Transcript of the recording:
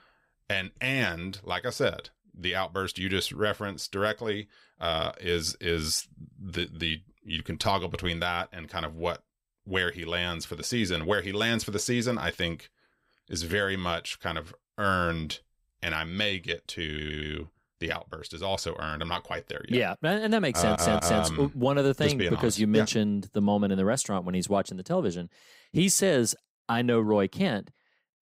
And and like I said, the outburst you just referenced directly uh, is is the the you can toggle between that and kind of what where he lands for the season, where he lands for the season, I think, is very much kind of earned, and I may get to the outburst is also earned. I'm not quite there yet. Yeah, and that makes sense. Um, One other thing, because honest. you mentioned yeah. the moment in the restaurant when he's watching the television, he says, "I know Roy Kent,"